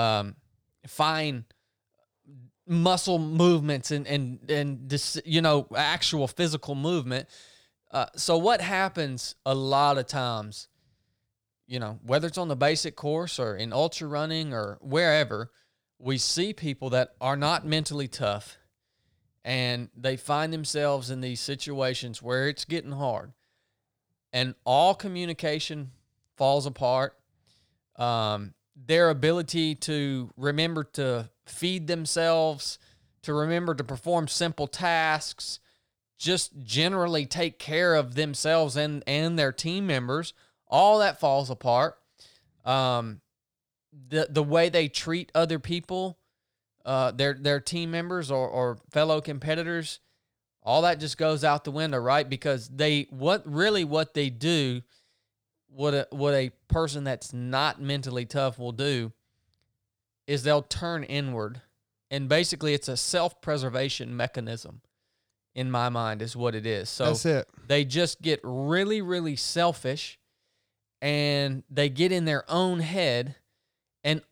fine muscle movements and and and this, you know actual physical movement. Uh, so what happens a lot of times? You know, whether it's on the basic course or in ultra running or wherever, we see people that are not mentally tough and they find themselves in these situations where it's getting hard and all communication falls apart. Um, their ability to remember to feed themselves, to remember to perform simple tasks, just generally take care of themselves and, and their team members. All that falls apart. Um, the The way they treat other people, uh, their their team members or, or fellow competitors, all that just goes out the window, right? Because they what really what they do, what a, what a person that's not mentally tough will do, is they'll turn inward, and basically it's a self preservation mechanism, in my mind is what it is. So that's it. they just get really really selfish and they get in their own head and